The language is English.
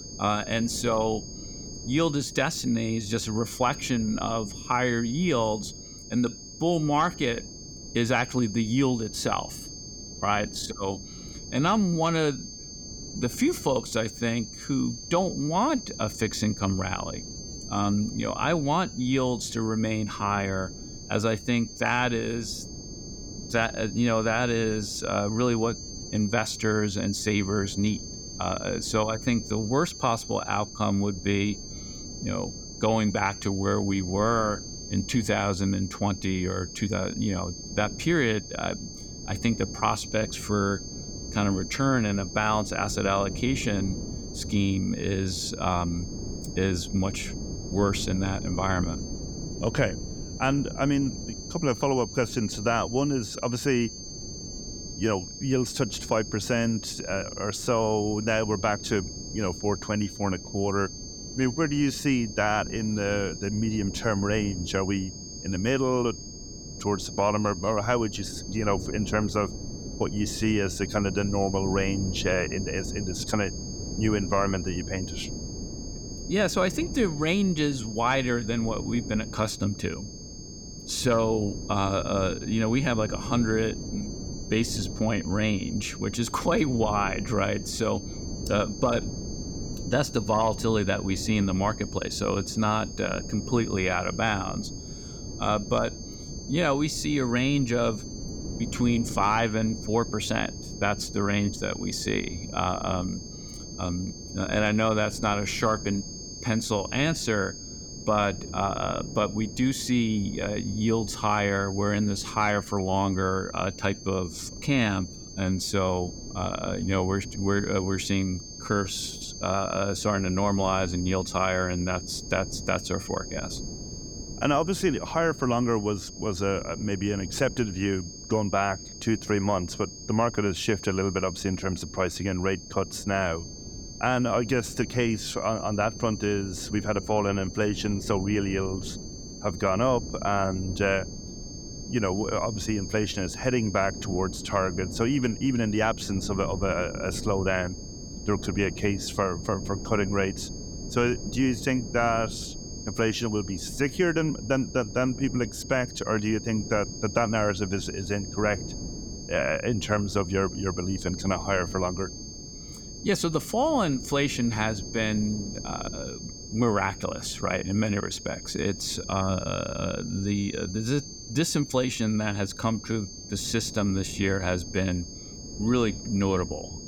uh, and so yield is destiny is just a reflection of higher yields and the bull market is actually the yield itself right so and i'm one of the few folks i think who don't want a fixed income rally um, you know i want yields to remain higher as i think that is that you know that is uh, really what investors and savers need uh, so i think the worst possible outcome would be you know going back to where we were in 2020 or 2000, you know that period. I, I think the prospects for kind of return and a balanced asset allocation scheme is um, is much worse in that environment. Okay, and I mean a couple of follow up questions to that. One is obviously, you know, yields touched five percent uh, or so. Now we're back to you know four twenty four and a quarter. I mean, where do you see that in the, the medium term range are we in the middle or towards the bottom or how would you you know in terms of what you see as the kind of the normal range uh, in, the, in this kind of new environment that you painted yeah so i think the range is wider than what we've been accustomed to so uh, uh you know we have like a hundred basis point range which is quite wide right so uh, but that's the volatility that we see in the marketplace. So it's not uh, completely out of bounds, uh, but you know we see a range of between five and four percent. That's the range that we see. Uh, um, um, and I know that's not a sharpened pencil answer, but uh, but we do see uh, yields higher. We're in this higher for longer uh, type of camp, and so uh, you know we're are we're, uh, we're seeing curves uh starting to normalize and yields higher and that's that's that's our forecast and obviously higher for longer was was a maybe an accepted view going back two three months but the market has shifted a little bit obviously in terms of pricing and rate cuts now and i guess the case on, on that front is we've had a fall in inflation so real yields have gone up and uh, you know obviously inflation is heading back towards target so even even in the absence of a, of a, a slowdown there could be a case for, for, for cutting rates. So do you think that inflation will be stickier than than, than than people expect? Or do you think that that, that narrative is, is incorrect uh, in terms of your your belief in kind of higher for longer? Yeah, so the fall inflation has been uh, miraculous, right, in many respects. It's uh, the, uh, the dis- disinflation that has come through the system this year has been, Really notable,